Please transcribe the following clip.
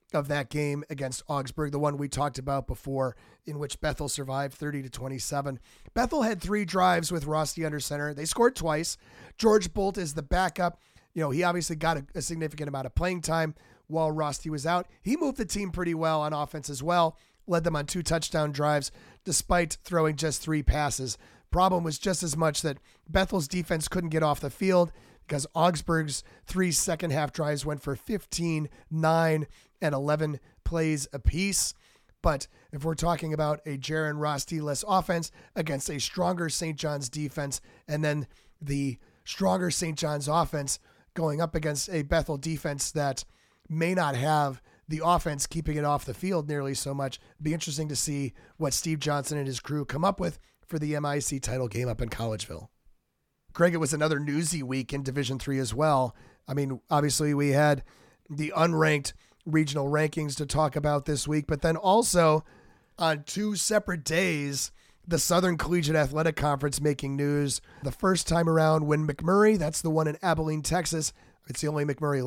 of that game against Augsburg, the one we talked about before in which Bethel survived 30 to 27. Bethel had three drives with Rusty under center. They scored twice. George Bolt is the backup. You know, he obviously got a, a significant amount of playing time while Rusty was out. He moved the team pretty well on offense as well led them on two touchdown drives despite throwing just three passes. Problem was just as much that Bethel's defense couldn't get off the field because Augsburg's three second-half drives went for 15, 9, and 11 plays apiece. But if we're talking about a Jaron Rossy-less offense against a stronger St. John's defense and then the stronger St. John's offense going up against a Bethel defense that may not have the offense keeping it off the field nearly so much be interesting to see what steve johnson and his crew come up with for the mic title game up in collegeville craig it was another newsy week in division three as well i mean obviously we had the unranked regional rankings to talk about this week but then also on two separate days the southern collegiate athletic conference making news the first time around when mcmurray that's the one in abilene texas it's the only McMurray